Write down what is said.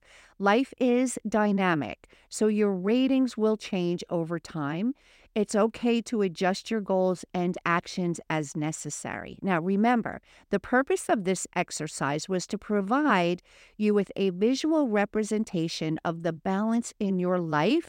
Life is dynamic, so your ratings will change over time. It's okay to adjust your goals and actions as necessary. Now, remember, the purpose of this exercise was to provide you with a visual representation of the balance in your